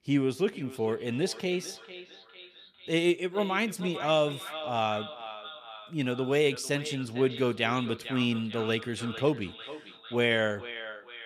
he was looking for. In this case, it, it reminds me of, uh, you know the way extensions would go down between the lakers and kobe where